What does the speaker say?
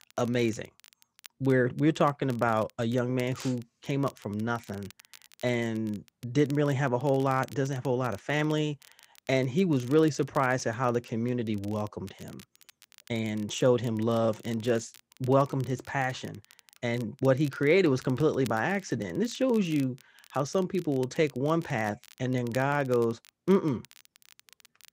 amazing. We're, we're talking about a young man who came up from nothing and didn't really have a whole lot, doesn't have a whole lot of family. And he was really surprised at how the community welcomed him and showed him love and just welcomed his passion. And what he created was completely by accident. And this shows you how some people will take one path and then God goes, mm mm.